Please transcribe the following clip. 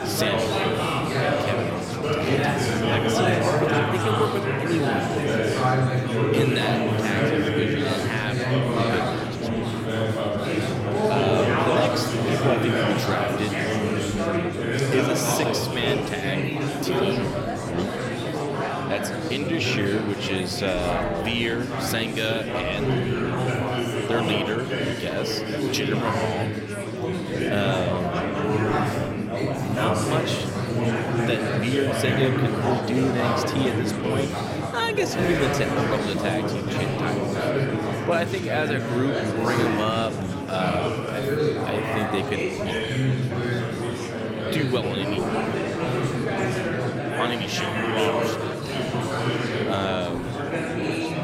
Sami Zayn and, and Kevin Owens for the tag team title. I can see them work with they can work with anyone in that tag team division and have really good matches with. Um, the next people I think will be drafted is a six man tag team or a group. That's Indusheer, which is uh, Veer, Sangha, and their leader, I guess, Jinder Mahal. Um, not much that Veer and Sangha can really do in NXT at this point. I guess you can give them a, t- a run with the tag team ch- titles, but I think as a group, you bring them up. Um, I th- I think they could, you know, do well on any. On any show, Raw or SmackDown, um,